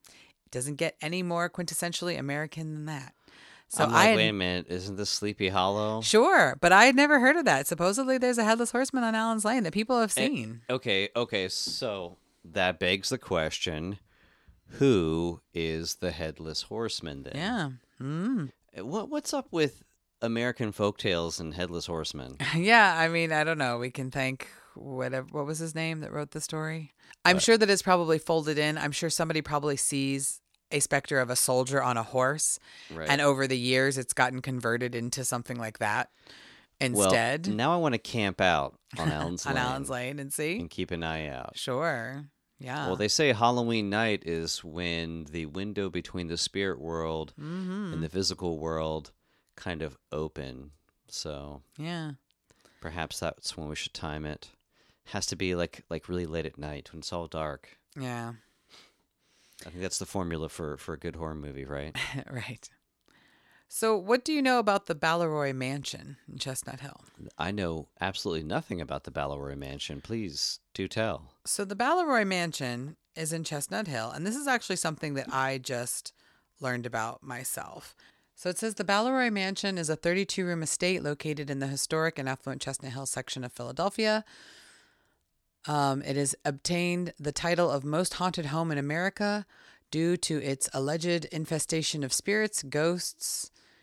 It doesn't get any more quintessentially American than that. So I'm like, I had, Wait a minute. Isn't this Sleepy Hollow? Sure. But I had never heard of that. Supposedly there's a headless horseman on Allen's Lane that people have seen. And, okay, okay. So that begs the question, who is the headless horseman then? Yeah. Mm. What what's up with American folktales and headless horsemen? yeah, I mean, I don't know. We can thank whatever what was his name that wrote the story? But, I'm sure that it's probably folded in. I'm sure somebody probably sees a specter of a soldier on a horse, right. and over the years, it's gotten converted into something like that. Instead, well, now I want to camp out on, Allen's on Lane. on Allen's Lane and see and keep an eye out. Sure, yeah. Well, they say Halloween night is when the window between the spirit world mm-hmm. and the physical world kind of open. So, yeah, perhaps that's when we should time it. it has to be like like really late at night when it's all dark. Yeah. I think that's the formula for, for a good horror movie, right? right. So, what do you know about the Balleroy Mansion in Chestnut Hill? I know absolutely nothing about the Balleroy Mansion. Please do tell. So, the Balleroy Mansion is in Chestnut Hill. And this is actually something that I just learned about myself. So, it says the Balleroy Mansion is a 32 room estate located in the historic and affluent Chestnut Hill section of Philadelphia. Um, it has obtained the title of most haunted home in America due to its alleged infestation of spirits, ghosts,